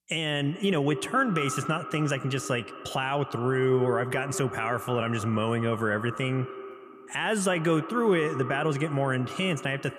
and you know, with turn based, it's not things I can just like plow through, or I've gotten so powerful that I'm just mowing over everything. As I go through it, the battles get more intense and I have to